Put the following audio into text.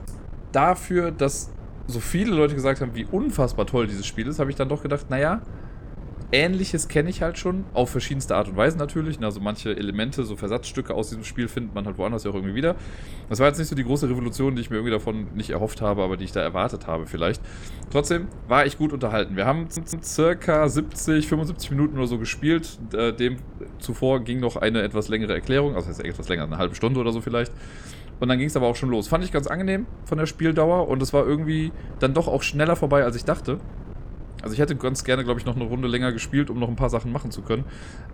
dafür, dass so viele Leute gesagt haben, wie unfassbar toll dieses Spiel ist, habe ich dann doch gedacht, naja. Ähnliches kenne ich halt schon auf verschiedenste Art und Weise natürlich. Also manche Elemente, so Versatzstücke aus diesem Spiel findet man halt woanders ja auch irgendwie wieder. Das war jetzt nicht so die große Revolution, die ich mir irgendwie davon nicht erhofft habe, aber die ich da erwartet habe vielleicht. Trotzdem war ich gut unterhalten. Wir haben circa 70, 75 Minuten oder so gespielt. Dem zuvor ging noch eine etwas längere Erklärung, also das heißt etwas länger eine halbe Stunde oder so vielleicht. Und dann ging es aber auch schon los. Fand ich ganz angenehm von der Spieldauer und es war irgendwie dann doch auch schneller vorbei, als ich dachte. Also ich hätte ganz gerne, glaube ich, noch eine Runde länger gespielt, um noch ein paar Sachen machen zu können.